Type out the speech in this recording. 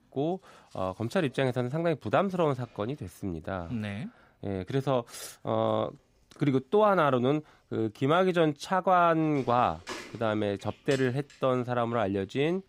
어, 검찰 입장에서는 상당히 부담스러운 사건이 됐습니다. 네. 예, 네, 그래서, 어, 그리고 또 하나로는, 그, 김학의 전 차관과, 그 다음에 접대를 했던 사람으로 알려진,